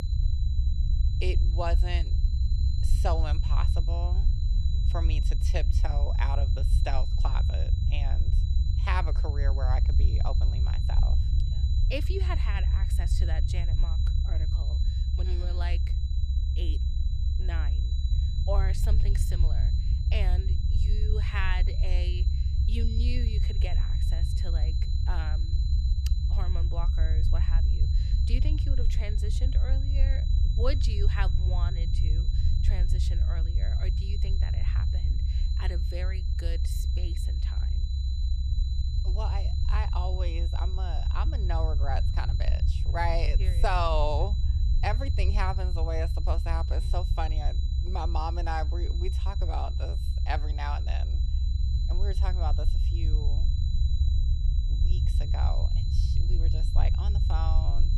it wasn't so impossible mm-hmm. for me to tiptoe out of the stealth closet and. Have a career where I could be openly myself. Yeah. If you had had access to that Janet Mock article when mm-hmm. you were like eight, nine, or something similar, and you had a, you knew you could get access to like um, hormone blockers, what have you? Do you think you would have transitioned earlier? Would you have wanted to transition earlier, or do you think that it happened at a very good space and time? Well, I I always I'm a I'm a no regrets kind of bitch, right? Seriously. So everything happens the way it's supposed to happen. Mm-hmm. It's So funny, I, my mom and I we we talk about this every now and then, and we were talking about this a few weeks ago, and she, we were just like on the phone